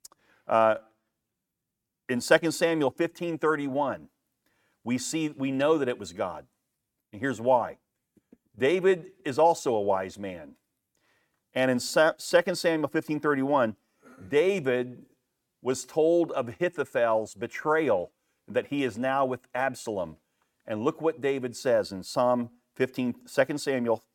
in 2 Samuel fifteen thirty one, we see we know that it was God, and here's why: David is also a wise man, and in 2 Samuel fifteen thirty one, David was told of Ahithophel's betrayal that he is now with absalom and look what david says in psalm 15, 2 samuel